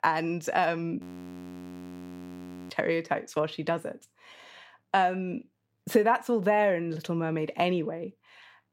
and um, stereotypes while she does it um, so that's all there in little mermaid anyway